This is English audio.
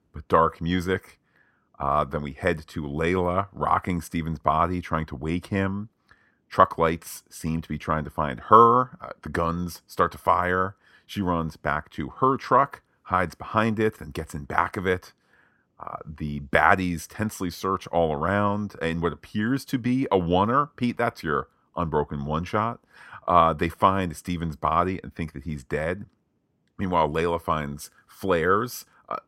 but dark music. Uh, then we head to Layla rocking Steven's body, trying to wake him. Truck lights seem to be trying to find her. Uh, the guns start to fire. She runs back to her truck, hides behind it, and gets in back of it. Uh, the baddies tensely search all around in what appears to be a one-er. Pete, that's your unbroken one shot. Uh, they find Steven's body and think that he's dead. Meanwhile, Layla finds flares.